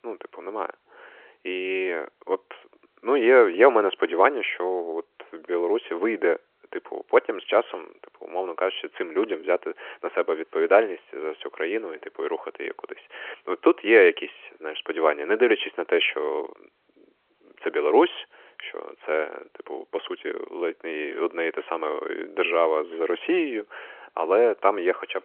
Ну, типу, немає. І от ну, є, є у мене сподівання, що от в Білорусі вийде. Типу, потім з часом, типу, умовно кажучи, цим людям взяти на себе відповідальність за всю країну і, типу, і рухати її кудись. От тут є якісь знаєш, сподівання, не дивлячись на те, що це Білорусь, що це, типу, по суті, ледь не й одне і те саме держава з Росією, але там є хоча